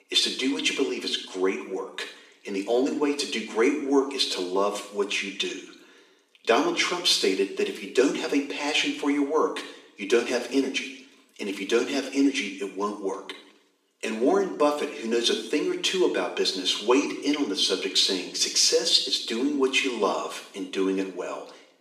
is to do what you believe is great work. And the only way to do great work is to love what you do. Donald Trump stated that if you don't have a passion for your work, you don't have energy. And if you don't have energy, it won't work. And Warren Buffett, who knows a thing or two about business, weighed in on the subject saying, Success is doing what you love and doing it well.